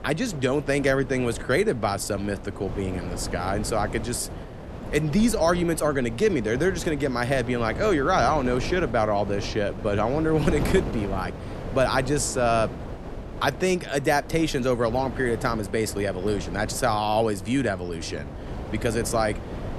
I just don't think everything was created by some mythical being in the sky. And so I could just, and these arguments are going to get me there. They're just going to get my head being like, oh, you're right. I don't know shit about all this shit, but I wonder what it could be like. But I just, uh I think adaptations over a long period of time is basically evolution. That's how I always viewed evolution because it's like,